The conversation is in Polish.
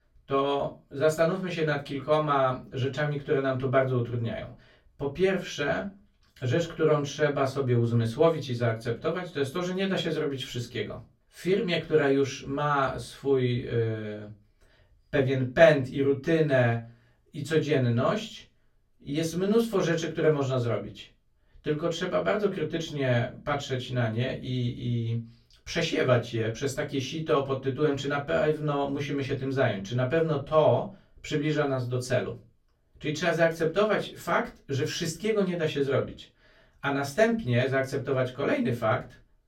To zastanówmy się nad kilkoma rzeczami, które nam to bardzo utrudniają. Po pierwsze, rzecz, którą trzeba sobie uzmysłowić i zaakceptować, to jest to, że nie da się zrobić wszystkiego. W firmie, która już ma swój yy, pewien pęd i rutynę i codzienność, jest mnóstwo rzeczy, które można zrobić. Tylko trzeba bardzo krytycznie patrzeć na nie i, i Przesiewać je przez takie sito pod tytułem, czy na pewno musimy się tym zająć, czy na pewno to przybliża nas do celu. Czyli trzeba zaakceptować fakt, że wszystkiego nie da się zrobić, a następnie zaakceptować kolejny fakt,